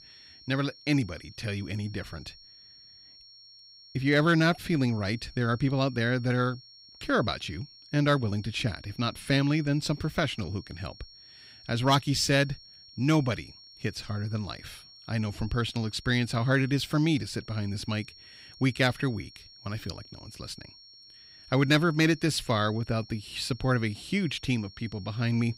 Never let anybody tell you any different. If you're ever not feeling right, there are people out there that are care about you and are willing to chat. If not family, then some professional who can help. As Rocky said, nobody hits harder than life. I know from personal experience how hard it is for me to sit behind this mic week after week when I feel like no one's listening. I would never have made it this far without the support of a huge team of people behind me.